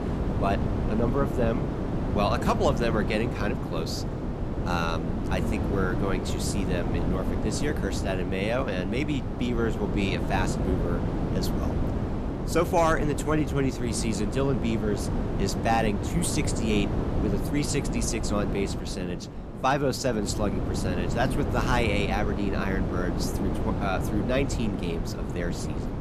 But a number of them, well, a couple of them are getting kind of close. Um, I think we're going to see them in Norfolk this year, Kerstad and Mayo, and maybe Beavers will be a fast mover as well. So far in the 2023 season, Dylan Beavers is batting 268 with a 366 on base percentage. 507 slugging percentage. That's with the high A Aberdeen Ironbirds through tw- uh, through 19 games of their season.